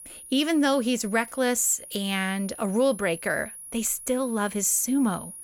even though he's reckless and a rule breaker, they still love his sumo.